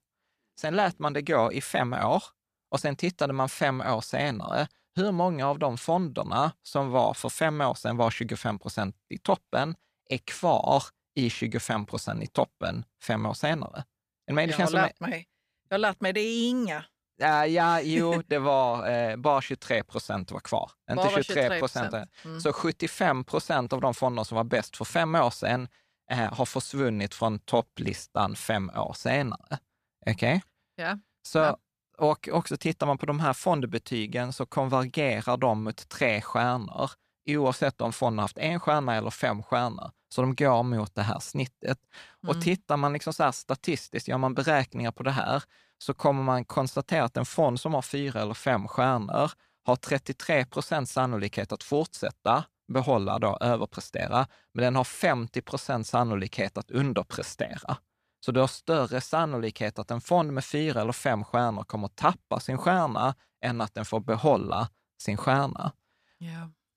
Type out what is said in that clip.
Sen lät man det gå i fem år och sen tittade man fem år senare. Hur många av de fonderna som var för fem år sedan var 25 procent i toppen, är kvar i 25 procent i toppen fem år senare? Jag har lärt mig. mig, det är inga. Ja, ja, jo, det var eh, bara 23 procent som var kvar. Bara 23 procent, mm. Så 75 procent av de fonder som var bäst för fem år sedan eh, har försvunnit från topplistan fem år senare. Okej? Okay? Yeah. Ja. Tittar man på de här fondbetygen så konvergerar de mot tre stjärnor oavsett om fonden haft en stjärna eller fem stjärnor. Så de går mot det här snittet. Mm. Och Tittar man liksom så här, statistiskt, gör man beräkningar på det här så kommer man konstatera att en fond som har fyra eller fem stjärnor har 33 sannolikhet att fortsätta behålla då, överprestera. Men den har 50 sannolikhet att underprestera. Så du har större sannolikhet att en fond med fyra eller fem stjärnor kommer tappa sin stjärna än att den får behålla sin stjärna.